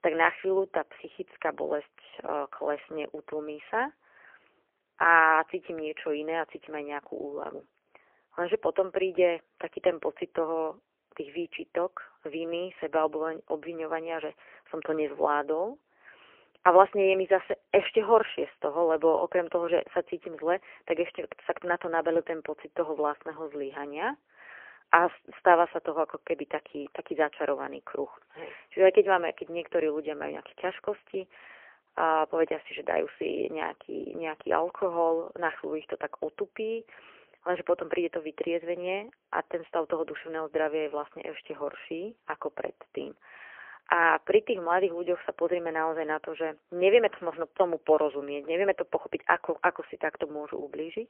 tak na chvíľu tá psychická bolesť klesne, utlmí sa a cítim niečo iné a cítim aj nejakú úľavu. Lenže potom príde taký ten pocit toho, tých výčitok, viny, seba že som to nezvládol. A vlastne je mi zase ešte horšie z toho, lebo okrem toho, že sa cítim zle, tak ešte sa na to nabel ten pocit toho vlastného zlíhania, a stáva sa toho ako keby taký, taký začarovaný kruh. Hm. Čiže aj keď, máme, keď niektorí ľudia majú nejaké ťažkosti, a povedia si, že dajú si nejaký, nejaký alkohol, na chvíľu ich to tak otupí, lenže potom príde to vytriezvenie a ten stav toho duševného zdravia je vlastne ešte horší ako predtým. A pri tých mladých ľuďoch sa pozrieme naozaj na to, že nevieme to možno tomu porozumieť, nevieme to pochopiť ako, ako si takto môžu